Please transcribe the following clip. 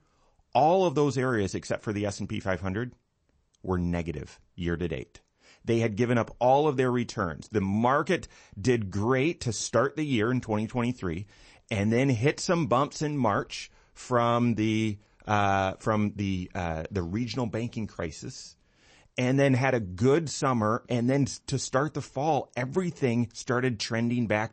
all of those areas except for the S and P 500 were negative year to date. They had given up all of their returns. The market did great to start the year in 2023, and then hit some bumps in March from the uh, from the uh, the regional banking crisis and then had a good summer and then to start the fall everything started trending back